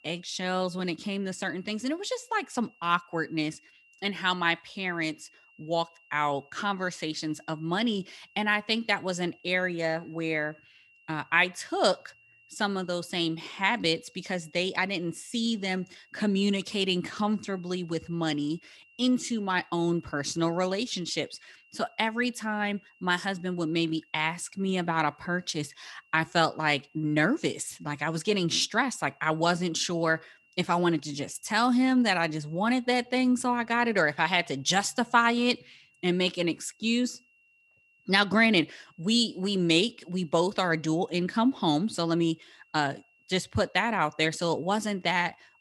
eggshells when it came to certain things. And it was just like some awkwardness and how my parents walked out conversations of money. And I think that was an area where uh, I took. Some of those same habits because they, I didn't see them communicating comfortably with money into my own personal relationships. So every time my husband would maybe ask me about a purchase, I felt like nervous, like I was getting stressed. Like I wasn't sure if I wanted to just tell him that I just wanted that thing. So I got it, or if I had to justify it and make an excuse. Now, granted, we we make we both are a dual income home, so let me uh, just put that out there. So it wasn't that